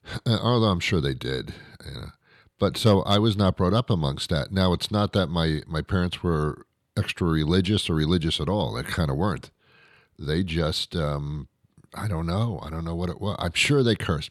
Although I'm sure they did. Yeah. But so I was not brought up amongst that. Now, it's not that my, my parents were extra religious or religious at all, they kind of weren't. They just—I um I don't know. I don't know what it was. I'm sure they